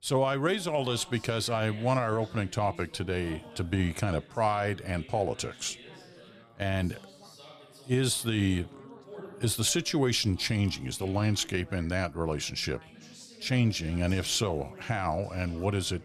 So I raise all this because I want our opening topic today to be kind of pride and politics, and is the is the situation changing is the landscape in that relationship changing and if so how and what does it